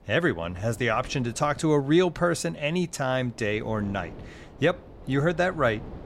everyone has the option to talk to a real person anytime, day or night. Yep, you heard that right.